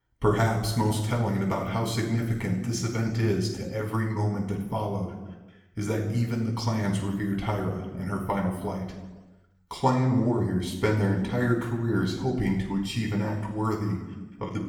Perhaps most telling about how significant this event is to every moment that followed is that even the Clans revere Tyra in her final flight. Clan warriors spend their entire careers hoping to achieve an act worthy of the